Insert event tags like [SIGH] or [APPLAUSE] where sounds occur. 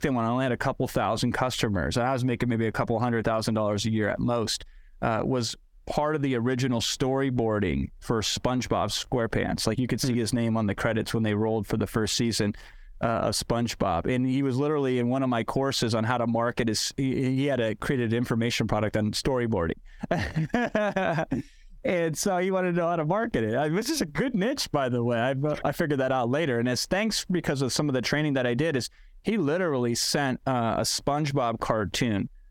then when i only had a couple thousand customers i was making maybe a couple hundred thousand dollars a year at most uh, was part of the original storyboarding for spongebob squarepants like you could see mm-hmm. his name on the credits when they rolled for the first season a uh, spongebob and he was literally in one of my courses on how to market his he, he had a created an information product on storyboarding [LAUGHS] and so he wanted to know how to market it I, this is a good niche by the way i, uh, I figured that out later and as thanks because of some of the training that i did is he literally sent uh, a spongebob cartoon